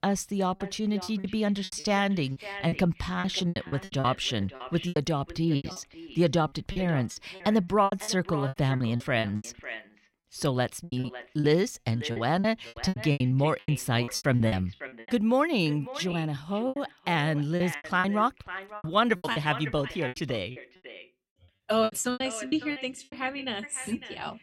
us the opportunity to be understanding and compassionate with adoption, with the adoptees, the adopted parents, and the broad circle of family and friends. So let's meet Liz and Joanna to gain more insights from them. Good morning, Joanna Ho and Liz Kleinrock. Wonderful to have you both here today. Oh, it's so nice to be here. Thanks for having us. Thank you.